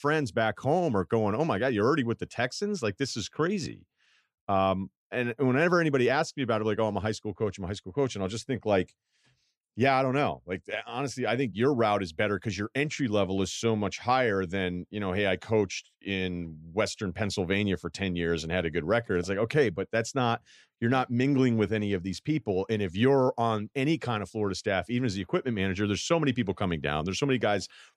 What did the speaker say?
back home are going, oh my God, you're already with the Texans. Like this is crazy. Um, and whenever anybody asks me about it, like, oh, I'm a high school coach, I'm a high school coach. And I'll just think like, yeah i don't know like th- honestly i think your route is better because your entry level is so much higher than you know hey i coached in western pennsylvania for 10 years and had a good record it's like okay but that's not you're not mingling with any of these people and if you're on any kind of florida staff even as the equipment manager there's so many people coming down there's so many guys